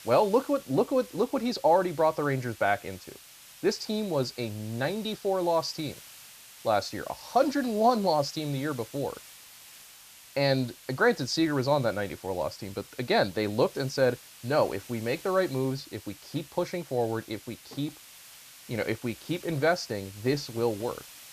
Mm. Well, look what look what look what he's already brought the Rangers back into. This team was a 94 loss team last year, 101 loss team the year before. And granted, Seeger was on that 94 loss team, but again, they looked and said, no, if we make the right moves, if we keep pushing forward, if we keep, you know, if we keep investing, this will work.